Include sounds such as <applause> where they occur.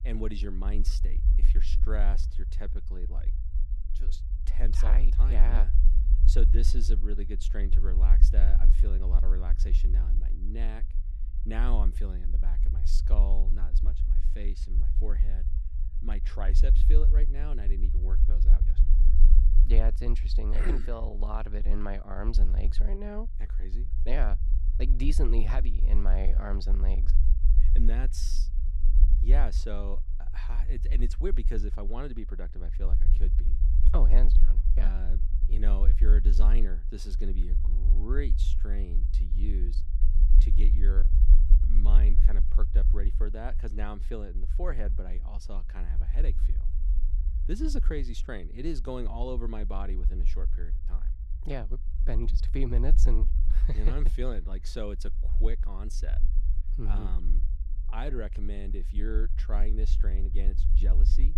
and what is your mind state? If you're stressed, you're typically like just tense Tight, all the time. Yeah. yeah. So this is a really good strain to relax that. I'm feeling a lot of relaxation now in my neck. Now I'm feeling in the back of my skull, not as much of my face and my forehead. My triceps feel it right now, and I didn't even work those out yesterday. Yeah, it's interesting. <clears throat> I can feel a lot of it in my arms and legs right now. Isn't that crazy. Yeah. Like Decently heavy in my arms and legs. And that's, yeah. So, uh, it's, and it's weird because if I wanted to be productive, I feel like I could be. Oh, hands down. Yeah. Uh, you know, if you're a designer, this is going to be a great strain to use to get your mind kind of perked up ready for that. Because now I'm feeling it in the forehead, but I also kind of have a headache feel. This is a crazy strain. It is going all over my body within a short period of time. Yeah. We're- been just a few minutes, and and <laughs> you know, I'm feeling it. like so it's a quick onset. Mm-hmm. Um, I'd recommend if you're trying this strain again, it's jealousy,